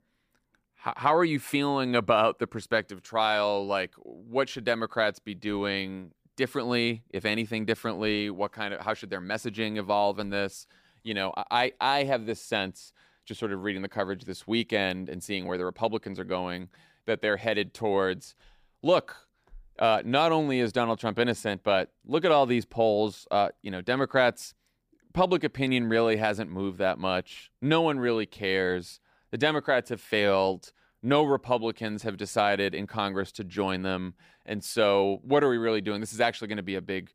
how are you feeling about the prospective trial? Like, what should Democrats be doing differently, if anything differently? What kind of how should their messaging evolve in this? You know, I, I have this sense, just sort of reading the coverage this weekend and seeing where the Republicans are going, that they're headed towards look, uh, not only is Donald Trump innocent, but look at all these polls. Uh, you know, Democrats, public opinion really hasn't moved that much. No one really cares. The Democrats have failed. No Republicans have decided in Congress to join them. And so, what are we really doing? This is actually going to be a big